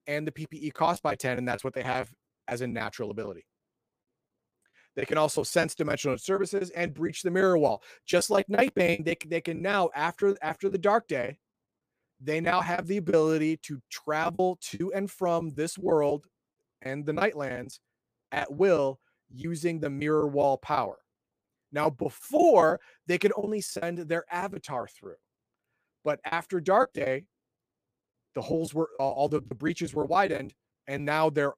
and the PPE cost by 10 and that's what they have as a natural ability. They can also sense dimensional services and breach the mirror wall just like nightbane they, they can now after after the dark day they now have the ability to travel to and from this world and the nightlands at will, Using the mirror wall power. Now before they could only send their avatar through, but after Dark Day, the holes were uh, all the, the breaches were widened, and now their